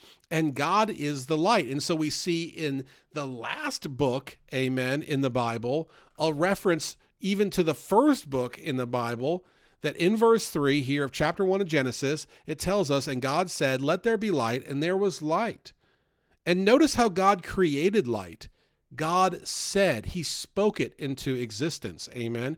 and God is the light. And so we see in the last book, amen, in the Bible, a reference even to the first book in the Bible. That in verse three here of chapter one of Genesis, it tells us, and God said, Let there be light, and there was light. And notice how God created light. God said, He spoke it into existence. Amen.